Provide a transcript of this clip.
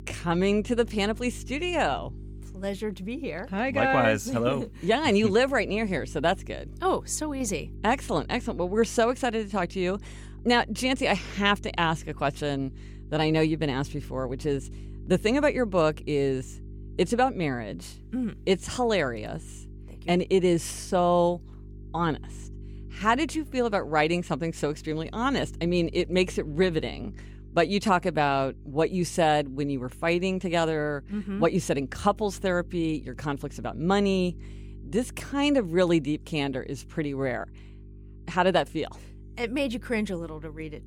coming to the panoply studio Pleasure to be here. Hi guys. Likewise. Hello. yeah, and you live right near here, so that's good. Oh, so easy. Excellent. Excellent. Well, we're so excited to talk to you. Now, Jancy, I have to ask a question that I know you've been asked before, which is the thing about your book is it's about marriage, mm. it's hilarious, Thank you. and it is so honest. How did you feel about writing something so extremely honest? I mean, it makes it riveting but you talk about what you said when you were fighting together mm-hmm. what you said in couples therapy your conflicts about money this kind of really deep candor is pretty rare how did that feel it made you cringe a little to read it